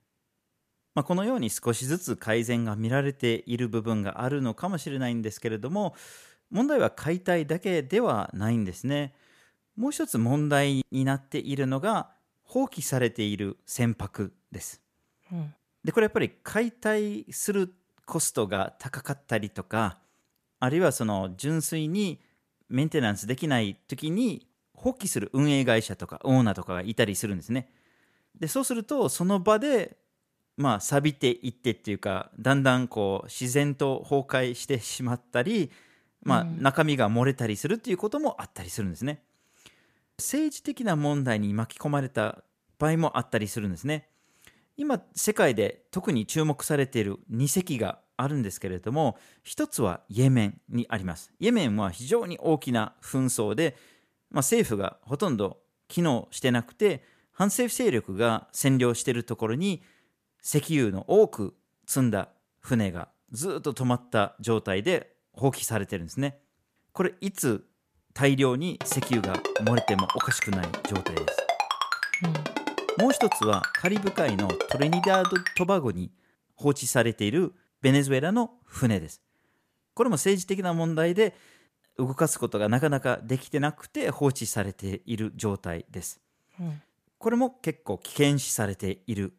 。まあこのように少しずつ改善が見られている部分があるのかもしれないんですけれども問題は解体だけではないんですねもう一つ問題になっているのが放棄されている船舶です、うん、で、これやっぱり解体するコストが高かったりとかあるいはその純粋にメンテナンスできない時に放棄する運営会社とかオーナーとかがいたりするんですね。でそうするとその場でまあ錆びていってっていうかだんだんこう自然と崩壊してしまったりまあ中身が漏れたりするっていうこともあったりするんですね、うん。政治的な問題に巻き込まれた場合もあったりするんですね。今世界で特に注目されている2隻があるんですけれども一つはイエ,メンにありますイエメンは非常に大きな紛争で、まあ、政府がほとんど機能してなくて反政府勢力が占領しているところに石油の多く積んだ船がずっと止まった状態で放棄されているんですね。これいつ大量に石油が漏れてもおかしくない状態です。うん、もう一つはカリブ海のトリニダード・トバゴに放置されているベネズエラの船です。これも政治的な問題で、動かすことがなかなかできてなくて、放置されている状態です、うん。これも結構危険視されている